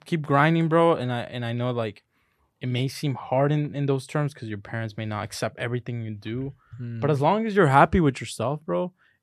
keep grinding, bro. And I and I know like it may seem hard in, in those terms because your parents may not accept everything you do hmm. but as long as you're happy with yourself bro